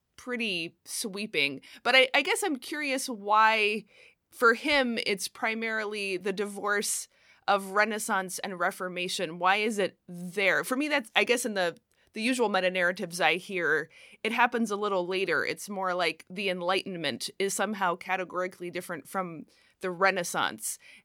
pretty sweeping but I, I guess i'm curious why for him it's primarily the divorce of renaissance and reformation why is it there for me that's i guess in the the usual meta narratives i hear it happens a little later it's more like the enlightenment is somehow categorically different from the renaissance